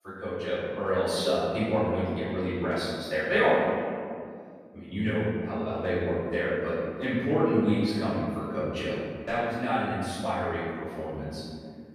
for Cocho, or else uh, people are going to get really restless. There, they already are. I mean, you know how, how they work there, but important weeks coming for Cocho. That was not an inspiring performance